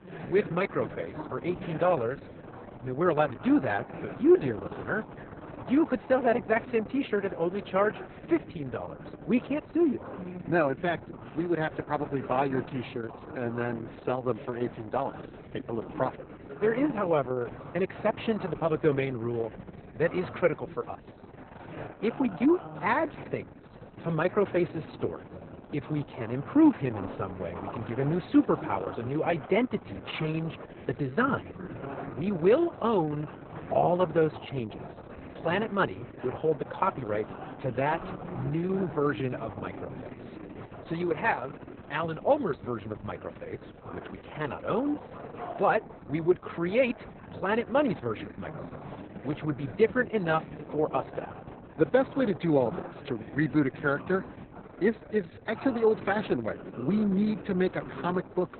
with Microface for $18, I mean, we're allowed to do that, but you, dear listener, you could sell that exact same t shirt and only charge $15. We can't sue you. No, in fact, we would have to probably buy your t shirts and then sell them for $18, make a little profit. There is, however, an exception to the public domain rule that is critical for us. If we do add things to Microface's story, if we can improve him in some way, we can give him new superpowers, a new identity, change the design, we will own all of those changes. Planet Money would hold the copyright to that new version of Microface. So you would have Alan Ulmer's version of Microface, which we cannot own. But we would create Planet Money's version of Microface, which would be different enough for us to own. The best way to do all this, to reboot a character, is, is actually the old fashioned way. We need to make a comic book